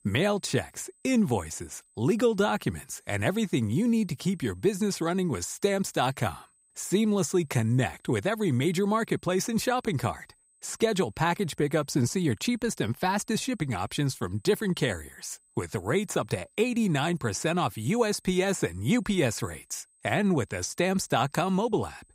Mail checks, invoices, legal documents, and everything you need to keep your business running with Stamps.com seamlessly connect with every major marketplace and shopping cart. Schedule package pickups and see your cheapest and fastest shipping options from different carriers with rates up to 89% off USPS and UPS rates. And with the stamps.com mobile app,